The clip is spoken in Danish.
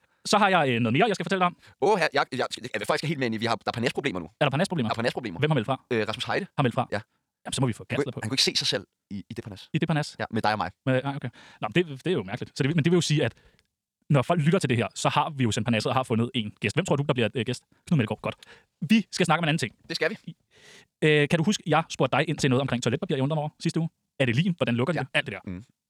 Så har jeg øh, noget mere, jeg skal fortælle dig om. Åh, jeg, jeg, jeg, for jeg, skal helt med ind i, vi har, der er par nu. Er der par problemer? Der er par problemer. Hvem har meldt fra? Øh, Rasmus Heide. Har meldt fra? Ja. Jamen, så må vi få på. Han kunne, ikke, han kunne ikke se sig selv i, I det parnas. I det parnas. Ja, med dig og mig. Med, nej, okay. Nå, det, det er jo mærkeligt. Så det, men det vil jo sige, at når folk lytter til det her, så har vi jo sendt panaset og har fundet en gæst. Hvem tror du, der bliver et, øh, gæst? Knud Mellegaard. Godt. Vi skal snakke om en anden ting. Det skal vi. Øh, kan du huske, jeg spurgte dig ind til noget omkring toiletpapir jeg undret om over sidste uge? Er det lim? Hvordan lukker de ja. det? Alt det der. Mm.